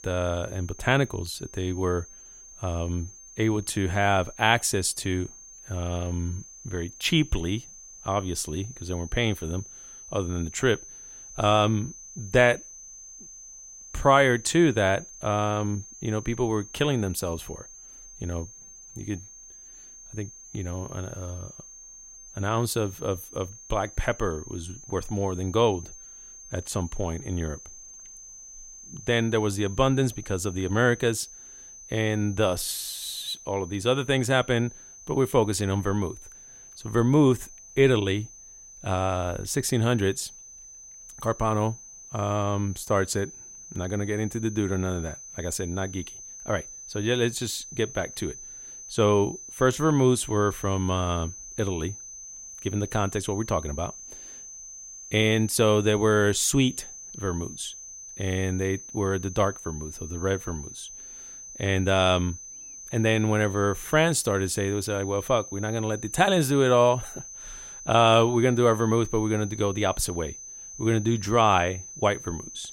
uh, and botanicals that they were um, able to have access to um, very cheaply. Obviously, because they weren't paying for them, other than the trip. Um, that prior to that, um, you know, people were killing themselves for. You know, you could, I think, you know. Uh, an ounce of, of, of black pepper was worth more than gold at some point in Europe. Then there was the abundance because of the Americas, and thus all of these other things happen. but we're focusing on vermouth. So, vermouth, Italy, uh, 1600s, Carpano um, starts it. I'm not going to get into the dude or none of that. Like I said, not geeky. All right, so yeah, let's just get back to it. So, first vermouths were from uh, Italy. Given the context, what we're talking about. And so there were sweet vermouths and they were the dark vermouths or the red vermouths. And um, and then, whenever France started to say, they was like, well, fuck, we're not going to let the Italians do it all. uh, we're going to do our vermouth, but we're going to go the opposite way. We're going to do dry white vermouths.